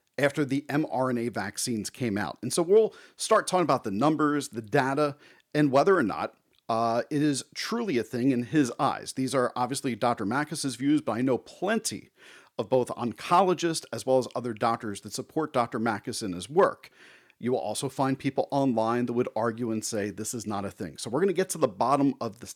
after the mrna vaccines came out and so we'll start talking about the numbers the data and whether or not uh, it is truly a thing in his eyes these are obviously dr mackus's views but i know plenty of both oncologists as well as other doctors that support dr mackus in his work you will also find people online that would argue and say this is not a thing so we're going to get to the bottom of the,